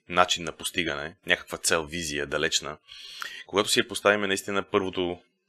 начин на постигане, някаква цел, визия, далечна, когато си я поставим наистина първото,